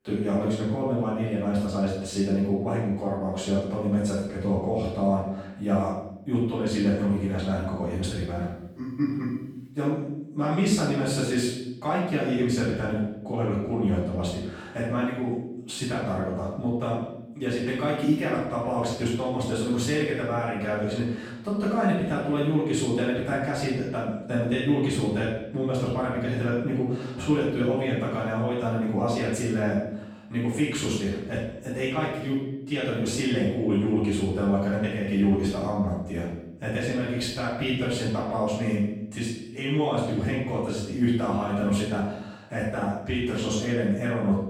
Ja oliko ne kolme vai neljä naista sai sitten siitä niin vahingonkorvauksia Tomi Metsät ketoa kohtaan. Ja juttu oli silleen, että ne ikinä edes nähnyt koko ihmistä livenä. Ja mä en missään nimessä siis kaikkia ihmisiä pitää niin kohdella kunnioittavasti. Että mä en niin sitä tarkoita. Mutta ja sitten kaikki ikävät tapaukset, just tuommoista, jos on niin selkeitä väärinkäytöksiä, niin totta kai ne pitää tulla julkisuuteen ja ne pitää käsitellä, en mä tiedä julkisuuteen, että mun olisi parempi käsitellä niin suljettuja ovien takana ja hoitaa ne niin asiat silleen, niin fiksusti, että et ei kaikki ju- tieto niin silleen kuulu julkisuuteen, vaikka ne tekeekin julkista ammattia. Et esimerkiksi tämä Petersin tapaus, niin siis ei mua olisi henkko niin henkkohtaisesti yhtään haitanut sitä, että Peters olisi eilen eronnut